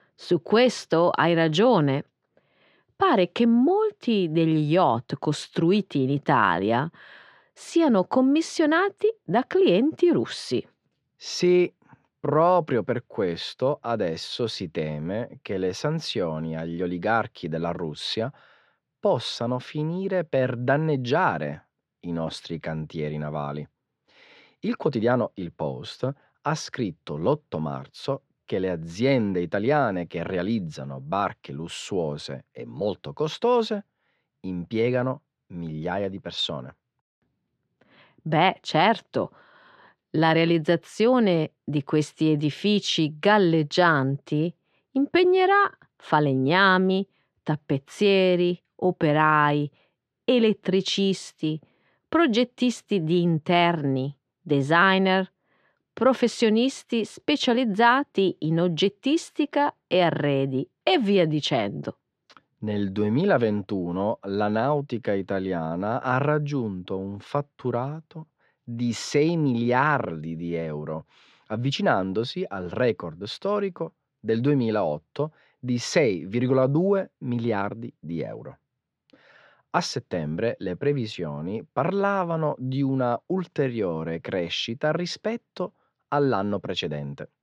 Su questo hai ragione. Pare che molti degli yacht costruiti in Italia siano commissionati da clienti russi. Sì, proprio per questo adesso si teme che le sanzioni agli oligarchi della Russia possano finire per danneggiare i nostri cantieri navali il quotidiano il post ha scritto l'8 marzo che le aziende italiane che realizzano barche lussuose e molto costose impiegano migliaia di persone beh certo la realizzazione di questi edifici galleggianti impegnerà falegnami tappezzieri Operai, elettricisti, progettisti di interni, designer, professionisti specializzati in oggettistica e arredi e via dicendo. Nel 2021, la Nautica italiana ha raggiunto un fatturato di 6 miliardi di euro, avvicinandosi al record storico del 2008 di 6,2 miliardi di euro. A settembre le previsioni parlavano di una ulteriore crescita rispetto all'anno precedente.